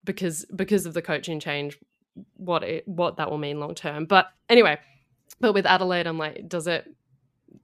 because because of the coaching change what it what that will mean long term but anyway, but with Adelaide, I'm like does it